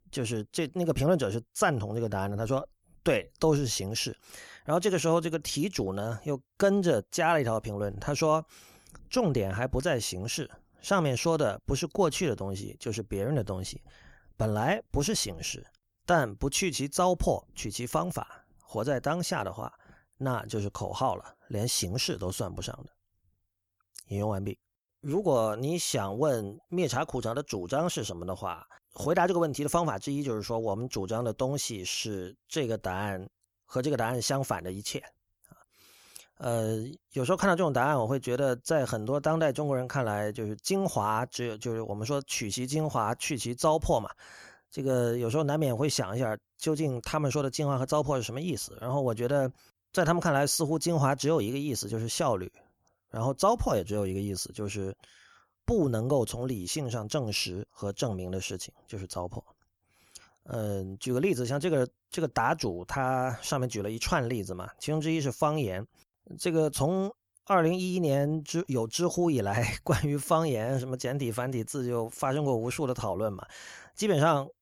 就是这那个评论者是赞同这个答案的。他说，对，都是形式。然后这个时候，这个题主呢又跟着加了一条评论，他说，重点还不在形式。上面说的不是过去的东西，就是别人的东西。本来不是形式，但不去其糟粕，取其方法，活在当下的话。那就是口号了，连形式都算不上的。引用完毕。如果你想问灭茶苦茶的主张是什么的话，回答这个问题的方法之一就是说，我们主张的东西是这个答案和这个答案相反的一切。呃，有时候看到这种答案，我会觉得在很多当代中国人看来，就是精华只有就是我们说取其精华，去其糟粕嘛。这个有时候难免会想一下，究竟他们说的精华和糟粕是什么意思？然后我觉得。在他们看来，似乎精华只有一个意思，就是效率；然后糟粕也只有一个意思，就是不能够从理性上证实和证明的事情，就是糟粕。嗯，举个例子，像这个这个答主，他上面举了一串例子嘛，其中之一是方言。这个从二零一一年之有知乎以来，关于方言什么简体繁体字就发生过无数的讨论嘛。基本上